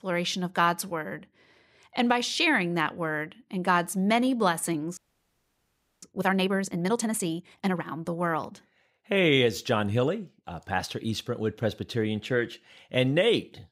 of God's word, and by sharing that word and God's many blessings with our neighbors in Middle Tennessee and around the world. Hey, it's John Hilly, uh, Pastor East Brentwood Presbyterian Church, and Nate,